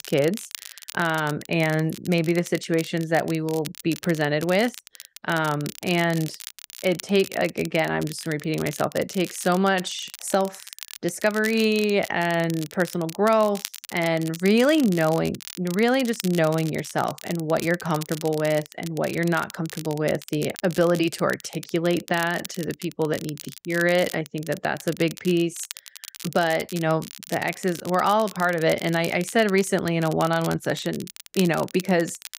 kids um, and maybe the situations that we will be presented with um, and it take again i'm just repeating myself it takes so much self discovery and personal growth and really knowing, really just knowing yourself and what you're comfortable with and what you're not comfortable with, the ability to articulate that to the people that need to hear it. I think that that's a big piece. But, you know, the exes, we're all a part of it. And I, I said recently in a one on one session, you know, because